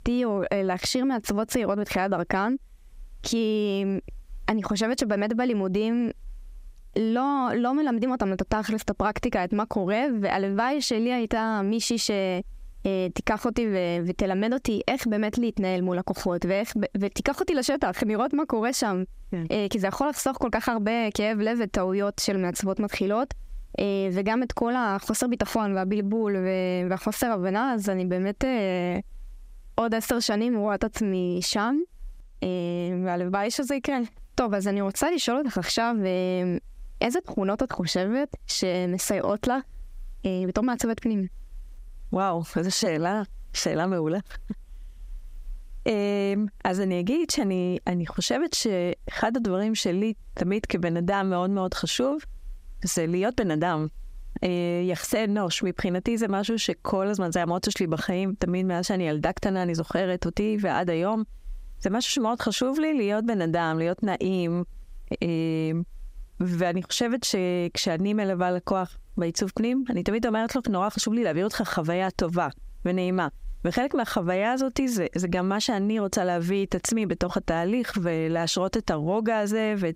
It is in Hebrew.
או uh, להכשיר מעצבות צעירות בתחילת דרכן. כי אני חושבת שבאמת בלימודים, לא, לא מלמדים אותם את לתת את הפרקטיקה, את מה קורה, והלוואי שלי הייתה מישהי שתיקח אותי ו- ותלמד אותי איך באמת להתנהל מול הכוחות, ואיך- ותיקח אותי לשטח, לראות מה קורה שם, כן. כי זה יכול לחסוך כל כך הרבה כאב לב וטעויות של מעצבות מתחילות, וגם את כל החוסר ביטפון והבלבול והחוסר הבנה, אז אני באמת עוד עשר שנים רואה את עצמי שם, והלוואי שזה יקרה. טוב, אז אני רוצה לשאול אותך עכשיו, איזה תכונות את חושבת שנסייעות לה אה, בתור מעצבת פנים? וואו, איזו שאלה, שאלה מעולה. אז אני אגיד שאני אני חושבת שאחד הדברים שלי תמיד כבן אדם מאוד מאוד חשוב, זה להיות בן אדם. אה, יחסי אנוש, מבחינתי זה משהו שכל הזמן זה המוצא שלי בחיים, תמיד מאז שאני ילדה קטנה אני זוכרת אותי ועד היום. זה משהו שמאוד חשוב לי להיות בן אדם, להיות נעים. אה... ואני חושבת שכשאני מלווה לקוח בעיצוב פנים, אני תמיד אומרת לו, נורא חשוב לי להעביר אותך חוויה טובה ונעימה. וחלק מהחוויה הזאתי זה, זה גם מה שאני רוצה להביא את עצמי בתוך התהליך, ולהשרות את הרוגע הזה